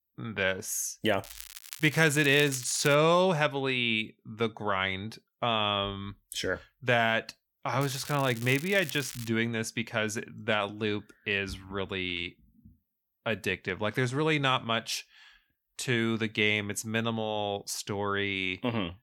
this. Yeah, because it is so heavily the grind. Um, sure. That I was just kind of like, maybe I just doing this because that loop is really addictive like there's really not much to the game it's minimal story mm-hmm.